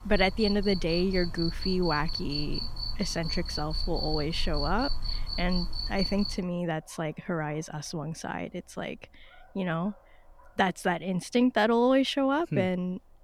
but at the end of the day your goofy wacky eccentric self will always show up and i think to me that's like us one side it's like you know that's that instinct that'll always show up mm-hmm. and